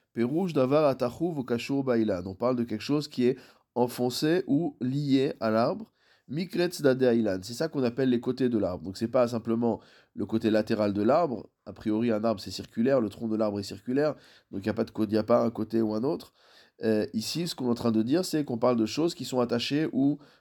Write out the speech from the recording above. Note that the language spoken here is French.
On parle de quelque chose qui est enfoncé ou lié à l'arbre. C'est ça qu'on appelle les côtés de l'arbre. Donc c'est pas simplement le côté latéral de l'arbre. A priori, un arbre, c'est circulaire. Le tronc de l'arbre est circulaire. Donc il n'y a pas de code, y a pas un côté ou un autre. Euh, ici, ce qu'on est en train de dire, c'est qu'on parle de choses qui sont attachées ou